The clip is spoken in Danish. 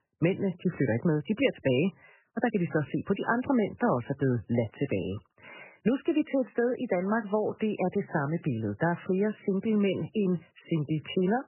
Mændene, de flytter ikke med, de bliver tilbage. Og der kan de så se på de andre mænd, der også er blevet ladt tilbage. Nu skal vi til et sted i Danmark, hvor det er det samme billede. Der er flere single mænd end single kvinder.